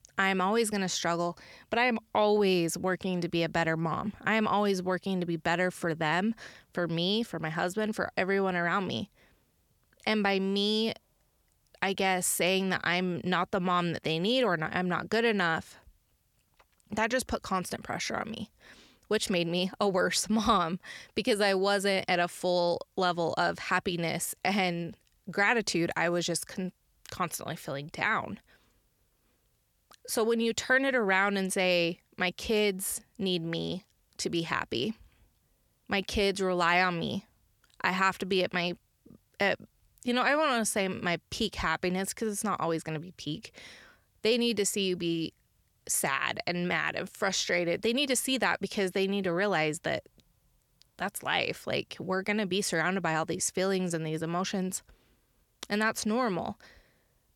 I'm always going to struggle, but I am always working to be a better mom. I am always working to be better for them, for me, for my husband, for everyone around me. And by me, I guess, saying that I'm not the mom that they need or not, I'm not good enough, that just put constant pressure on me which made me a worse mom because I wasn't at a full level of happiness and gratitude I was just con- constantly feeling down. So when you turn it around and say my kids need me to be happy. My kids rely on me. I have to be at my at, you know I want to say my peak happiness because it's not always going to be peak. They need to see you be sad and mad and frustrated. They need to see that because they need to realize that that's life. Like we're going to be surrounded by all these feelings and these emotions and that's normal.